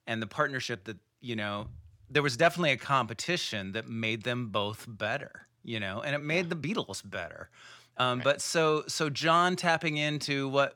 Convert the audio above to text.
and the partnership that you know there was definitely a competition that made them both better you know and it made yeah. the beatles better um, right. but so so john tapping into what